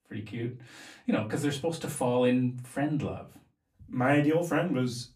pretty cute, you know, because they're supposed to fall in friend love. My ideal friend was